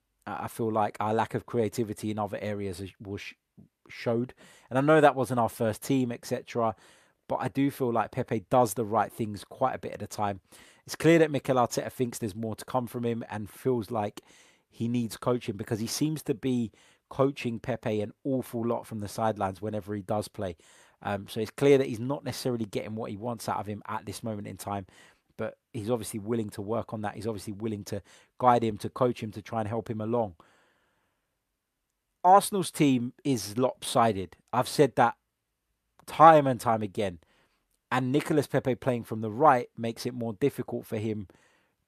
I feel like our lack of creativity in other areas was showed. And I know that wasn't our first team, etc. But I do feel like Pepe does the right things quite a bit at a time. It's clear that Mikel Arteta thinks there's more to come from him and feels like he needs coaching because he seems to be. Coaching Pepe an awful lot from the sidelines whenever he does play. Um, so it's clear that he's not necessarily getting what he wants out of him at this moment in time. But he's obviously willing to work on that. He's obviously willing to guide him, to coach him, to try and help him along. Arsenal's team is lopsided. I've said that time and time again. And Nicolas Pepe playing from the right makes it more difficult for him